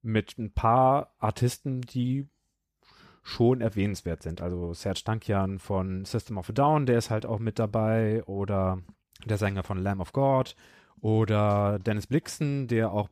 mit ein paar Artisten, die schon erwähnenswert sind. Also Serge Tankian von System of a Down, der ist halt auch mit dabei. Oder der Sänger von Lamb of God. Oder Dennis Blixen, der auch